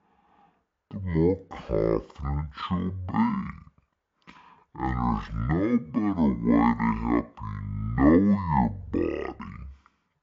the more confident you'll be. And there's no better way to help you know your body